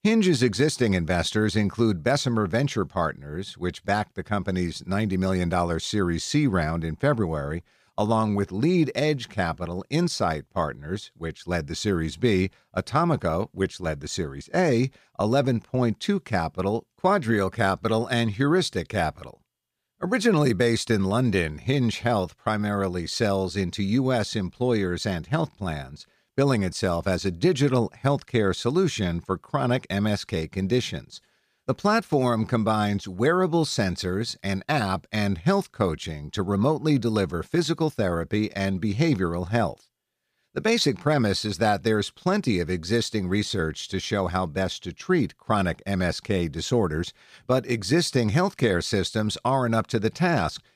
Hinge's existing investors include Bessemer Venture Partners, which backed the company's $90 million Series C round in February, along with Lead Edge Capital, Insight Partners, which led the Series B, Atomico, which led the Series A, 11.2 Capital, Quadrille Capital, and Heuristic Capital. Originally based in London, Hinge Health primarily sells into U.S. employers and health plans, billing itself as a digital healthcare solution for chronic MSK conditions. The platform combines wearable sensors, an app, and health coaching to remotely deliver physical therapy and behavioral health. The basic premise is that there's plenty of existing research to show how best to treat chronic MSK disorders, but existing healthcare systems aren't up to the task